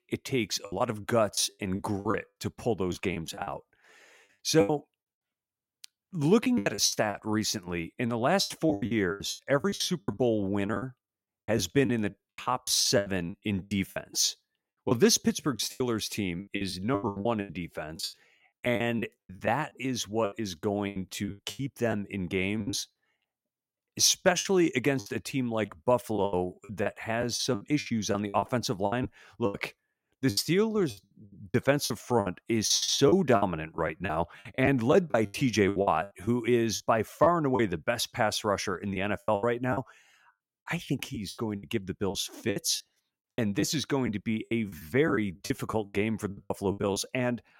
it takes a lot of guts and grit to pull those games out. So, looking at a stat recently, in the last four years, every Super Bowl winner. Has been in the top seven in defense. Well, this Pittsburgh Steelers team is number one in defense, and that is what is going to keep them in games, especially against a team like Buffalo that has some issues on the offensive line. Look, the Steelers' defensive front is so dominant right now, and led by TJ Watt, who is by far and away the best pass rusher in the NFL right now. I think he's going to give the Bills fits and this is going to be a very difficult game for the Buffalo Bills and